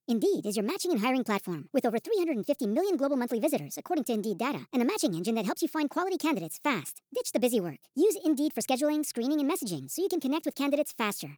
Indeed is your matching and hiring platform with over 350 million global monthly visitors, according to Indeed data, and a matching engine that helps you find quality candidates fast. Ditch the busy work. Use Indeed for scheduling, screening, and messaging so you can connect with candidates faster.